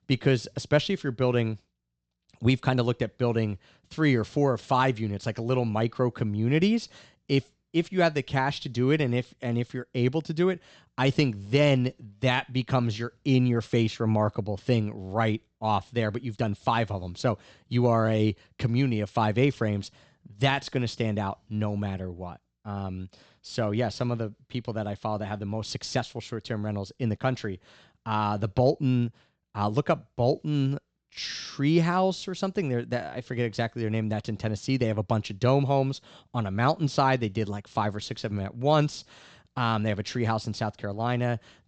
because especially if you're building we've kind of looked at building three or four or five units like a little micro communities if if you have the cash to do it, and if and if you're able to do it, I think then that becomes your in-your-face remarkable thing right off there. But you've done five of them, so you are a community of five A frames. That's going to stand out no matter what. Um, so yeah, some of the people that I follow that have the most successful short-term rentals in the country, uh, the Bolton. Uh, look up Bolton tree house or something there that I forget exactly their name that's in Tennessee they have a bunch of dome homes on a mountainside they did like five or six of them at once um, they have a tree house in South Carolina